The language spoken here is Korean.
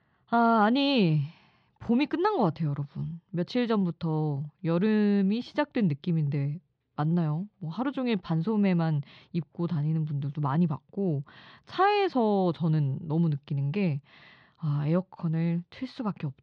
아, 아니, 봄이 끝난 것 같아요, 여러분. 며칠 전부터 여름이 시작된 느낌인데, 맞나요? 뭐, 하루 종일 반소매만 입고 다니는 분들도 많이 봤고, 차에서 저는 너무 느끼는 게, 아, 에어컨을 튈 수밖에